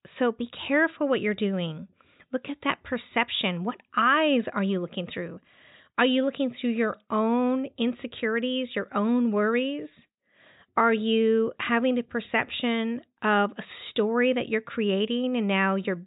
So be careful what you're doing. Look at that perception. What eyes are you looking through? Are you looking through your own insecurities, your own worries? Are you having the perception of a story that you're creating and now you're